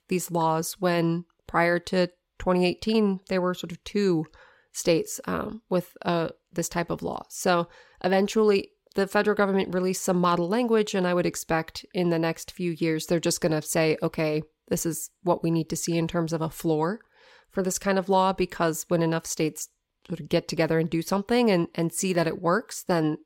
these laws. When prior to 2018, there were sort of two states um, with uh, this type of law. So eventually, the federal government released some model language, and I would expect in the next few years they're just going to say, "Okay, this is what we need to see in terms of a floor for this kind of law," because when enough states to get together and do something and, and see that it works then